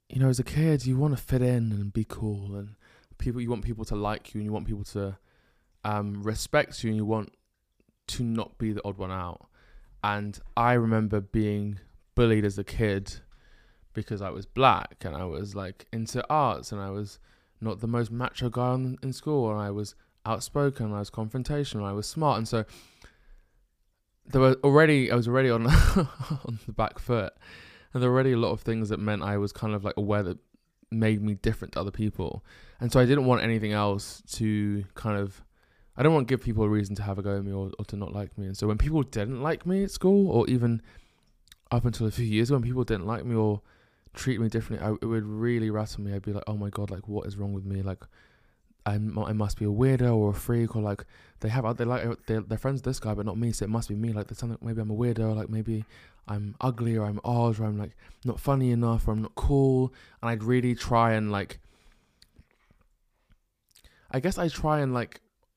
you know as a kid you want to fit in and be cool and People, you want people to like you, and you want people to um respect you, and you want to not be the odd one out. And I remember being bullied as a kid because I was black, and I was like into arts, and I was not the most macho guy on, in school, and I was outspoken, and I was confrontational, and I was smart. And so there were already I was already on on the back foot, and there were already a lot of things that meant I was kind of like aware that made me different to other people. And so I didn't want anything else to kind of, I don't want to give people a reason to have a go at me or, or to not like me. And so when people didn't like me at school, or even up until a few years ago, when people didn't like me or treat me differently, I, it would really rattle me. I'd be like, oh my god, like what is wrong with me? Like, I'm, I must be a weirdo or a freak or like they have they like their friends with this guy but not me. So it must be me. Like there's something maybe I'm a weirdo. Or like maybe I'm ugly or I'm odd or I'm like not funny enough or I'm not cool. And I'd really try and like. I guess I try and like